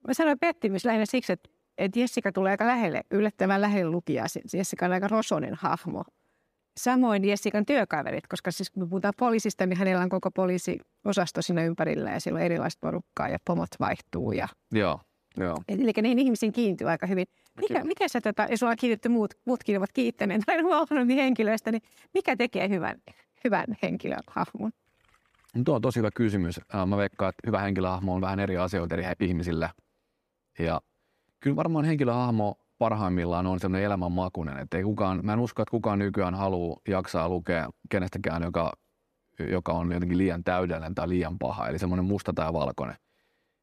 Mä sanoin pettymys lähinnä siksi, että, Jessica tulee aika lähelle, yllättävän lähelle lukijaa. Jessica on aika rosonen hahmo. Samoin jessikan työkaverit, koska siis kun me puhutaan poliisista, niin hänellä on koko poliisiosasto siinä ympärillä ja siellä on erilaista porukkaa ja pomot vaihtuu. Ja... Joo, joo. Eli niihin ihmisiin kiintyy aika hyvin. Mikä, Kiin. miten sä tätä, ja on muut, muutkin ovat kiittäneet tai on henkilöistä, niin mikä tekee hyvän, hyvän henkilön hahmon? tuo on tosi hyvä kysymys. Mä veikkaan, että hyvä henkilöhahmo on vähän eri asioita eri ihmisillä. Ja kyllä varmaan henkilöhahmo parhaimmillaan on sellainen elämänmakunen, että ei kukaan, mä en usko, että kukaan nykyään haluaa jaksaa lukea kenestäkään, joka, joka on jotenkin liian täydellinen tai liian paha, eli semmoinen musta tai valkoinen.